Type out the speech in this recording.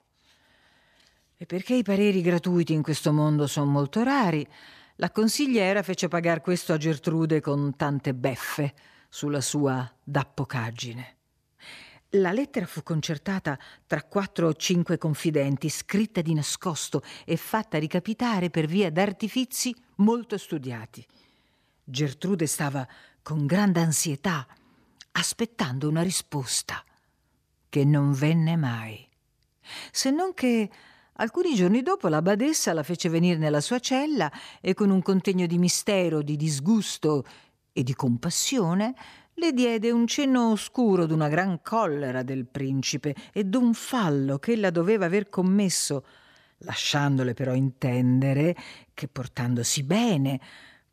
E perché i pareri gratuiti in questo mondo sono molto rari, la consigliera fece pagare questo a Gertrude con tante beffe sulla sua Dappocaggine. La lettera fu concertata tra quattro o cinque confidenti scritta di nascosto e fatta ricapitare per via d'artizi molto studiati. Gertrude stava con grande ansietà. Aspettando una risposta, che non venne mai. Se non che alcuni giorni dopo, la badessa la fece venire nella sua cella e, con un contegno di mistero, di disgusto e di compassione, le diede un cenno oscuro d'una gran collera del principe e d'un fallo che la doveva aver commesso, lasciandole però intendere che, portandosi bene,